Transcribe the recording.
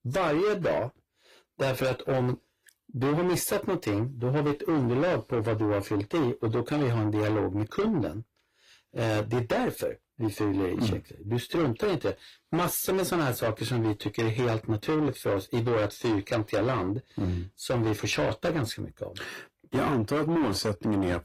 varje dag. Därför att om du har missat någonting, då har vi ett underlag på vad du har fyllt i och då kan vi ha en dialog med kunden. Eh, det är därför vi fyller i checken. Mm. Du struntar i Massa Massor med sådana här saker som vi tycker är helt naturligt för oss i vårt fyrkantiga land, mm. som vi får tjata ganska mycket om. – Jag antar att målsättningen är